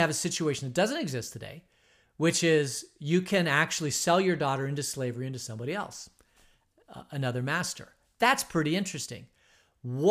have a situation that doesn't exist today. Which is, you can actually sell your daughter into slavery into somebody else, uh, another master. That's pretty interesting.